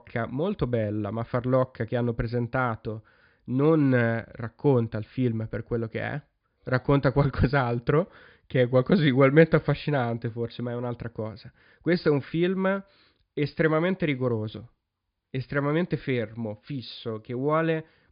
molto bella, ma farlocca che hanno presentato non eh, racconta il film per quello che è, racconta qualcos'altro, che è qualcosa di ugualmente affascinante, forse, ma è un'altra cosa. Questo è un film estremamente rigoroso, estremamente fermo, fisso, che vuole